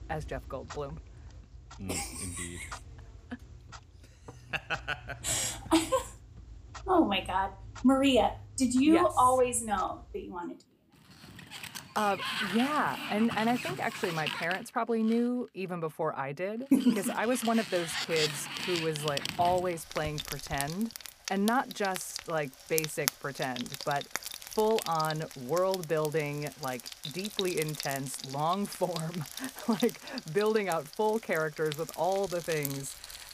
as Jeff Goldblum. Mm, indeed. oh my God, Maria! Did you yes. always know that you wanted to? Uh, yeah. And, and I think actually my parents probably knew even before I did because I was one of those kids who was like always playing pretend and not just like basic pretend, but full on world building, like deeply intense, long form, like building out full characters with all the things.